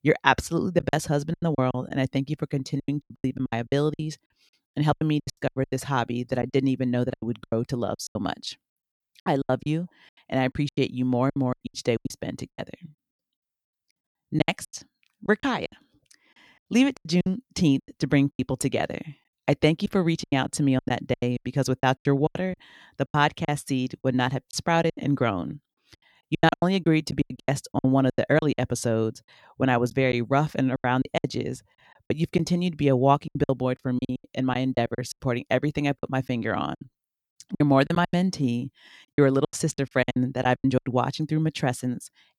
You're absolutely the best husband in the world, and I thank you for continuing to believe in my abilities. And helping me discover this hobby that I didn't even know that I would grow to love so much. I love you, and I appreciate you more and more each day we spend together. Next, Rikaya, leave it to Juneteenth to bring people together. I thank you for reaching out to me on that day because without your water, the podcast seed would not have sprouted and grown. You not only agreed to be a guest on one of the early episodes when I was very rough and around the edges. But you've continued to be a walking billboard for me and my endeavor, supporting everything I put my finger on. You're more than my mentee. You're a little sister friend that I've enjoyed watching through Matrescence